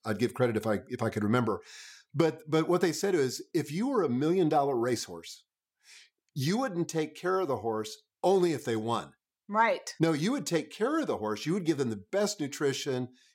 I'd give credit if I if I could remember. But But what they said is, if you were a million dollar racehorse, you wouldn't take care of the horse only if they won. right? No, you would take care of the horse, you would give them the best nutrition,